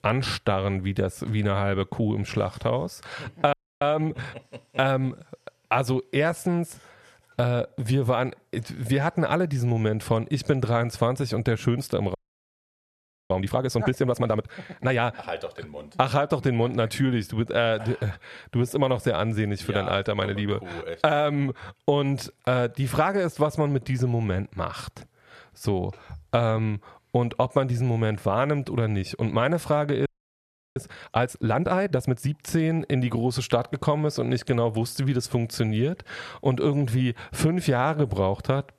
anstarren wie das wie eine halbe Kuh im Schlachthaus ähm, ähm, also erstens, äh, wir waren, wir hatten alle diesen Moment von ich bin 23 und der schönste im Raum. Die Frage ist so ein bisschen, was man damit. Naja. Ach, halt doch den Mund. Ach, halt doch den Mund, natürlich. Du bist, äh, du bist immer noch sehr ansehnlich für ja, dein Alter, meine aber, Liebe. Oh, ähm, und äh, die Frage ist, was man mit diesem Moment macht. So. Ähm, und ob man diesen Moment wahrnimmt oder nicht. Und meine Frage ist, als Landei, das mit 17 in die große Stadt gekommen ist und nicht genau wusste, wie das funktioniert und irgendwie fünf Jahre gebraucht hat,